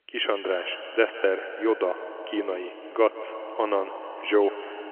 Kisandrás, Dester, Joda, Kínai, Gac, Hanan, Zsó,